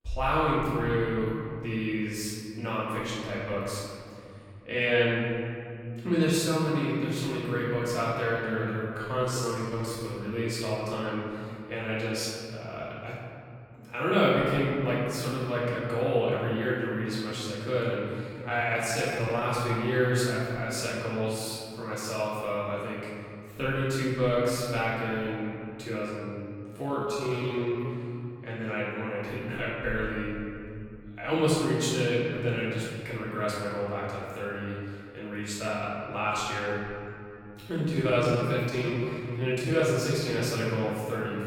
plowing through these nonfiction type books and I mean, there's so many, there's so many great books out there, and there, there are constantly books being released all the time, and I just, uh, I, I don't know. It became like sort of like a goal every year to read as much as I could, and I, I'd say for the last few years, I've, I've set goals for myself of I think 32 books back in 2014, and then I, when I didn't, I barely. I almost reached it, but then I just kinda of regressed my goal back to thirty and reached that last year in 2015. And in 2016 I set a goal of